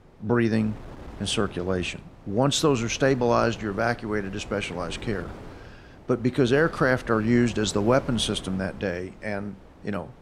breathing, and circulation. Once those are stabilized, you're evacuated to specialized care. But because aircraft are used as the weapon system that day, and you know,